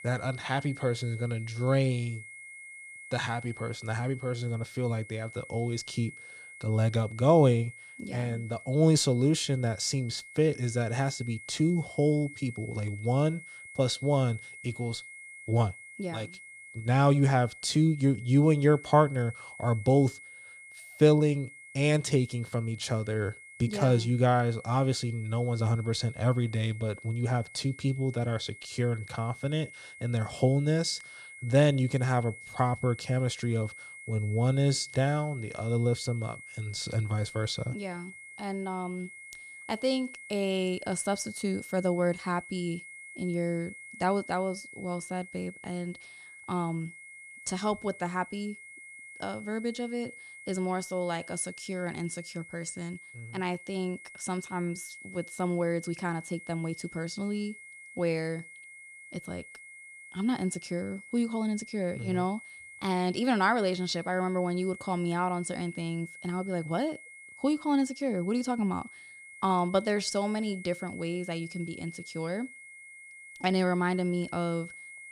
that unhappy person is gonna drain the happy person. The happy person is gonna feel like they have to always keep the leg up going. Yeah. And the only solution that seems fit is that it has to be two whole people, like one plus one equals one. Yeah. Like now you have two, you you and your partner are both filling and taking from each other because yeah. you guys obviously no one's 100% every day but when you have two people that are secure and confident in their wholeness then you can have a proper chemistry of when one is down the other lifts them up and and vice versa yeah and um i think a a substitute for the word happy in your that was that was well said babe and um to help with the happy uh, verbiage of it is more so like a secure and insecure person. Mm-hmm. And I think sometimes with some words, we kind of take them way too personally, where it's like, I'm not insecure. Who are you calling insecure? Mm-hmm. You know? And even in our relationship, I remember when you would call me out on certain things and I would be like, What? Who are you calling insecure? What are you talking about? Um, but there's so many different ways that you can be insecure. And it reminded me of